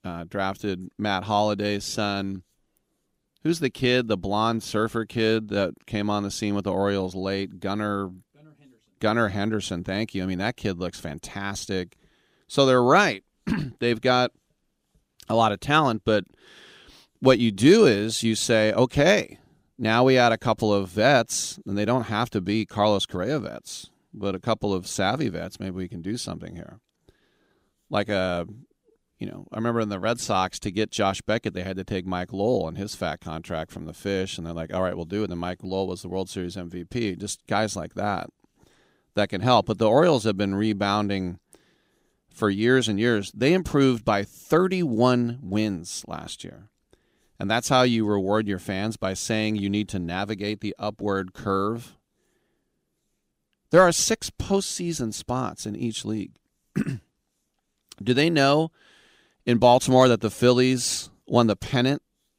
uh, drafted Matt Holiday's son. Who's the kid, the blonde surfer kid that came on the scene with the Orioles late, Gunner? Gunnar Henderson, thank you. I mean, that kid looks fantastic. So they're right. They've got a lot of talent, but what you do is you say, Okay, now we add a couple of vets, and they don't have to be Carlos Correa vets, but a couple of savvy vets, maybe we can do something here. Like a, you know, I remember in the Red Sox to get Josh Beckett, they had to take Mike Lowell and his fat contract from the fish, and they're like, All right, we'll do it. And then Mike Lowell was the World Series MVP. Just guys like that. That can help, but the Orioles have been rebounding for years and years. They improved by 31 wins last year. And that's how you reward your fans by saying you need to navigate the upward curve. There are six postseason spots in each league. Do they know in Baltimore that the Phillies won the pennant